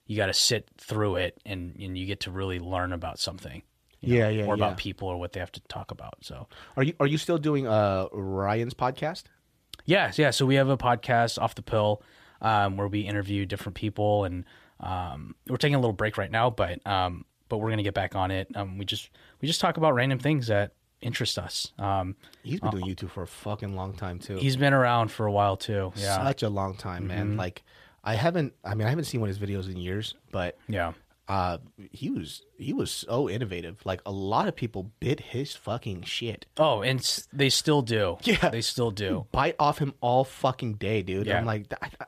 You got to sit through it, and, and you get to really learn about something, yeah, know, yeah, or yeah. about people or what they have to talk about. So, are you are you still doing a uh, Ryan's podcast? Yes, yeah, so yeah. So we have a podcast off the pill um, where we interview different people and. Um, we're taking a little break right now, but um but we're gonna get back on it. Um we just we just talk about random things that interest us. Um He's been uh, doing YouTube for a fucking long time too. He's been around for a while too. Such yeah. a long time, man. Mm-hmm. Like I haven't I mean I haven't seen one of his videos in years, but yeah. Uh, he was he was so innovative. Like a lot of people, bit his fucking shit. Oh, and s- they still do. Yeah, they still do you bite off him all fucking day, dude. Yeah. I'm like, th-